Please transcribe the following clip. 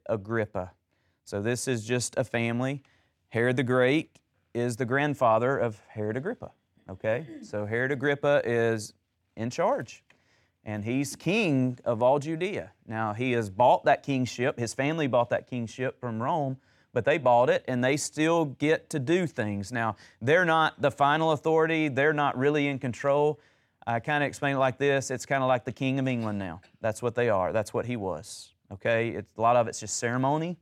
Agrippa. So, this is just a family. Herod the Great is the grandfather of Herod Agrippa. Okay? So, Herod Agrippa is in charge. And he's king of all Judea. Now, he has bought that kingship. His family bought that kingship from Rome, but they bought it and they still get to do things. Now, they're not the final authority, they're not really in control. I kind of explain it like this it's kind of like the king of England now. That's what they are, that's what he was. Okay? It's, a lot of it's just ceremony,